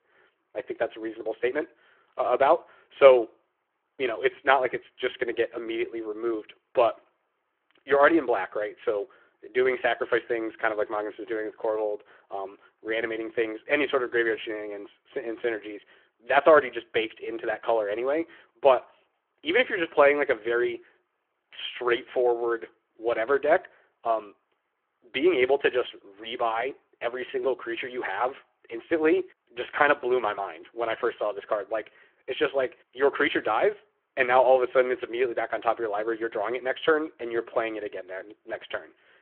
I think that's a reasonable statement uh, about so. You know, it's not like it's just going to get immediately removed, but you're already in black, right? So, doing sacrifice things, kind of like Magnus is doing with Corvold, um, reanimating things, any sort of graveyard shenanigans and synergies, that's already just baked into that color anyway. But even if you're just playing like a very straightforward, whatever deck, um, being able to just rebuy every single creature you have instantly just kind of blew my mind when I first saw this card. Like, it's just like your creature dies and now all of a sudden it's immediately back on top of your library you're drawing it next turn and you're playing it again next turn